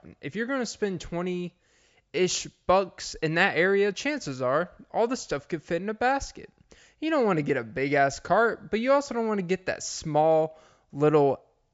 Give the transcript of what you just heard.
if you're gonna spend twenty ish bucks in that area chances are all the stuff could fit in a basket you don't want to get a big ass cart but you also don't want to get that small little